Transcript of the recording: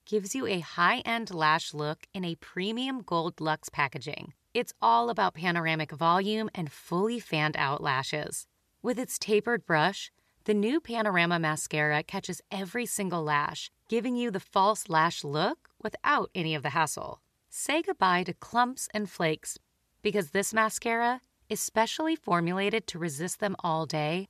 gives you a high end lash look in a premium gold luxe packaging. It's all about panoramic volume and fully fanned out lashes. With its tapered brush, the new Panorama mascara catches every single lash, giving you the false lash look without any of the hassle. Say goodbye to clumps and flakes because this mascara is specially formulated to resist them all day